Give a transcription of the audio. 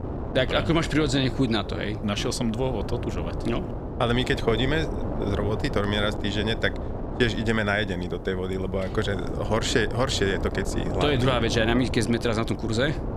Tak ako máš prirodzene chuť na to, hej? Našiel no. som dôvod otúžovať. No. Ale my keď chodíme z roboty, to robíme raz týždene, tak tiež ideme najedení do tej vody, lebo akože horšie, horšie je to, keď si hladný. To je druhá vec, že aj nám, keď sme teraz na tom kurze,